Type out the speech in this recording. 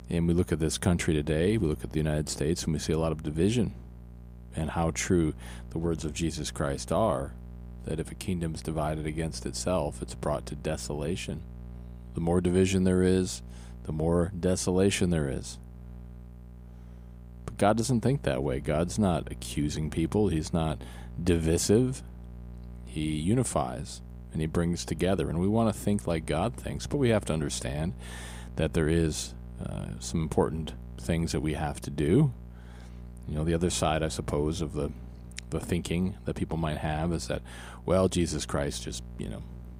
And we look at this country today, we look at the United States, and we see a lot of division and how true the words of Jesus Christ are that if a kingdom is divided against itself, it's brought to desolation. The more division there is, the more desolation there is, but God doesn't think that way. God's not accusing people; He's not divisive. He unifies and He brings together. And we want to think like God thinks, but we have to understand that there is uh, some important things that we have to do. You know, the other side, I suppose, of the the thinking that people might have is that, well, Jesus Christ just you